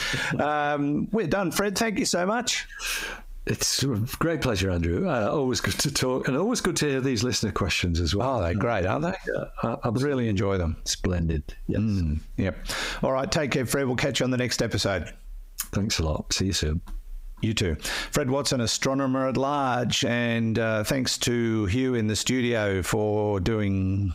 um, we're done, Fred. Thank you so much. It's a great pleasure, Andrew. Uh, always good to talk and always good to hear these listener questions as well. Oh, they great, aren't they? I yeah, really enjoy them. Splendid. Yes. Mm, yep. All right, take care, Fred. We'll catch you on the next episode. Thanks a lot. See you soon. You too. Fred Watson, astronomer at large. And uh, thanks to Hugh in the studio for doing.